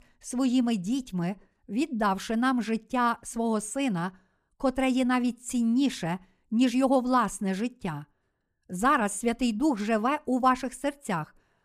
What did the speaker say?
своїми дітьми, віддавши нам життя свого Сина, котре є навіть цінніше. Ніж його власне життя. Зараз Святий Дух живе у ваших серцях,